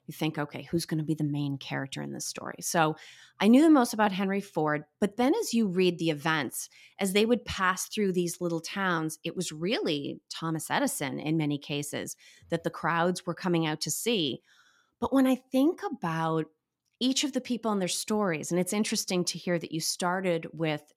you think okay who's going to be the main character in this story. So I knew the most about Henry Ford, but then as you read the events as they would pass through these little towns it was really Thomas Edison in many cases that the crowds were coming out to see. But when I think about each of the people and their stories and it's interesting to hear that you started with